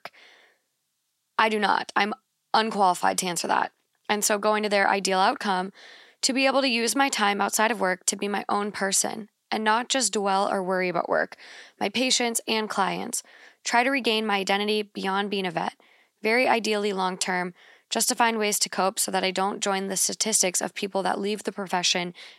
I do not. I'm unqualified to answer that. And so, going to their ideal outcome, to be able to use my time outside of work to be my own person and not just dwell or worry about work, my patients and clients, try to regain my identity beyond being a vet, very ideally long term, just to find ways to cope so that I don't join the statistics of people that leave the profession